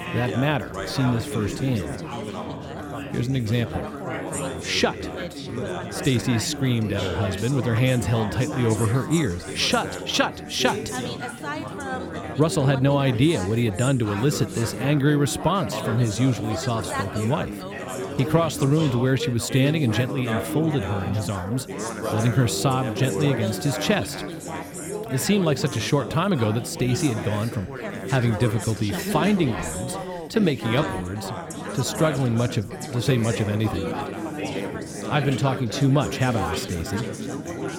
that matter. I've seen this firsthand. Here's an example Shut. Stacy screamed at her husband with her hands held tightly over her ears. "Shut, shut, shut!" Russell had no idea what he had done to elicit this angry response from his usually soft-spoken wife. He crossed the room to where she was standing and gently enfolded her in his arms, letting her sob gently against his chest. It seemed like such a short time ago that Stacy had gone from having difficulty finding words to making up words to struggling much of, to say much of anything. I've been talking too much, haven't I, Stacy?